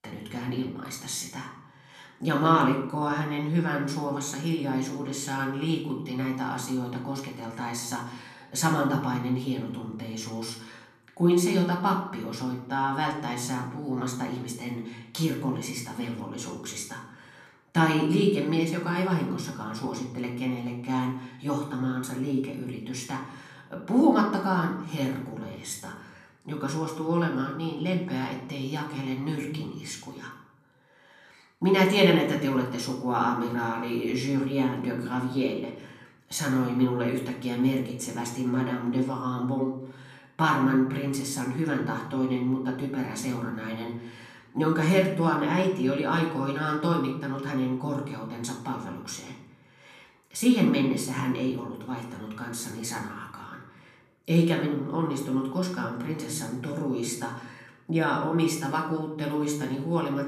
ilmaista sitä. Ja maalikkoa hänen hyvän suovassa hiljaisuudessaan liikutti näitä asioita kosketeltaessa samantapainen hienotunteisuus kuin se, jota pappi osoittaa välttäessään puhumasta ihmisten kirkollisista velvollisuuksista tai liikemies, joka ei vahingossakaan suosittele kenellekään johtamaansa liikeyritystä, puhumattakaan herkuleesta, joka suostuu olemaan niin lempeä, ettei jakele nyrkin iskuja. Minä tiedän, että te olette sukua amiraali Jurien de Gravielle, sanoi minulle yhtäkkiä merkitsevästi Madame de Varambon, parman prinsessan hyvän tahtoinen, mutta typerä seuranainen, jonka Hertuan äiti oli aikoinaan toimittanut hänen korkeutensa palvelukseen. Siihen mennessä hän ei ollut vaihtanut kanssani sanaakaan, eikä minun onnistunut koskaan prinsessan toruista ja omista vakuutteluistani